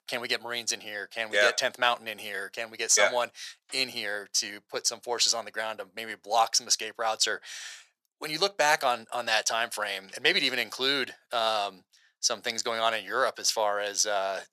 can we get marines in here can we yeah. get 10th mountain in here can we get someone yeah. in here to put some forces on the ground to maybe block some escape routes or when you look back on on that time frame and maybe to even include um some things going on in europe as far as